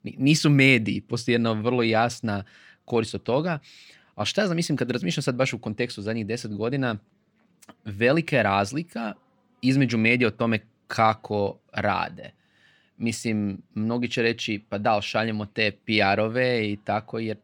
nisu mediji, postoji jedna vrlo jasna korist od toga. Ali šta ja znam, mislim, kad razmišljam sad baš u kontekstu zadnjih deset godina, velika je razlika između medija o tome kako rade. Mislim, mnogi će reći, pa da, šaljemo te PR-ove i tako, jer